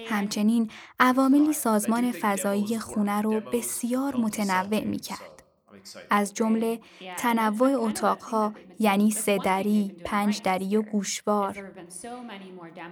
همچنین عواملی سازمان فضایی خونه رو بسیار متنوع می کرد. از جمله تنوع اتاقها یعنی سه دری، پنج دری و گوشوار